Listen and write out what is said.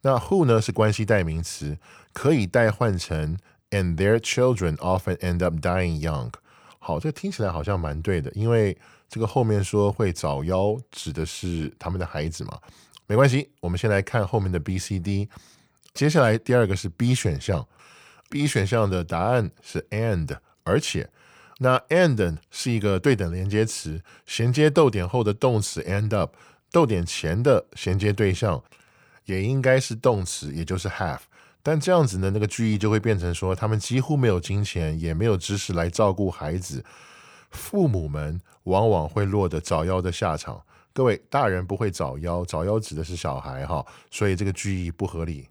那 Who 呢是关系代名词，可以代换成 And their children often end up dying young。好，这听起来好像蛮对的，因为。这个后面说会找妖，指的是他们的孩子嘛？没关系，我们先来看后面的 B、C、D。接下来第二个是 B 选项，B 选项的答案是 and，而且那 and 是一个对等连接词，衔接逗点后的动词 end up，逗点前的衔接对象也应该是动词，也就是 have。但这样子呢，那个句意就会变成说，他们几乎没有金钱，也没有知识来照顾孩子。父母们往往会落得早夭的下场。各位大人不会早夭，早夭指的是小孩哈，所以这个句意不合理